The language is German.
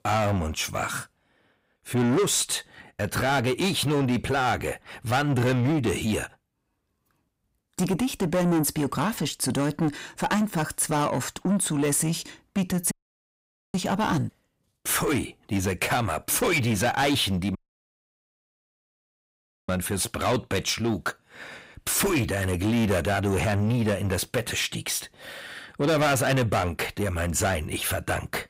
arm und schwach. Für Lust ertrage ich nun die Plage, wandre müde hier. Die Gedichte Bellmanns biografisch zu deuten, vereinfacht zwar oft unzulässig, bietet sich aber an. Pfui! Diese Kammer, pfui diese Eichen, die man fürs Brautbett schlug, pfui deine Glieder, da du hernieder in das Bette stiegst. Oder war es eine Bank, der mein Sein ich verdank,